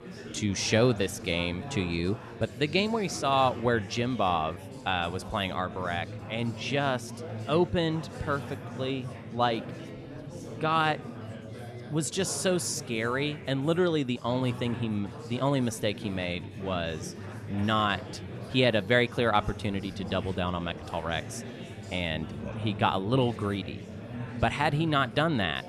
to show this game to you, but the game we saw where Jimbov uh, was playing Arborek and just opened perfectly, like, got, was just so scary, and literally the only thing he, the only mistake he made was not, he had a very clear opportunity to double down on Mechatol Rex, and he ugly? got a little greedy. Yeah. But had he not done that,